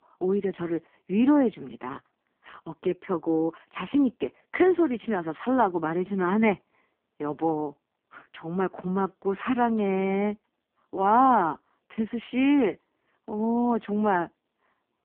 오히려 저를 위로해 줍니다. 어깨 펴고 자신있게 큰 소리 치면서 살라고 말해 주는 아내. 여보, 정말 고맙고 사랑해. 와. 대수 씨. 오, 정말.